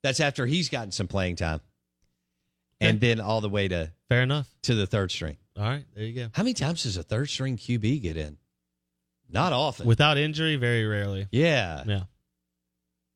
That's after he's gotten some playing time okay. and then all the way to Fair enough. To the third string. All right. There you go. How many times does a third string Q B get in? Not often. Without injury, very rarely. Yeah. Yeah.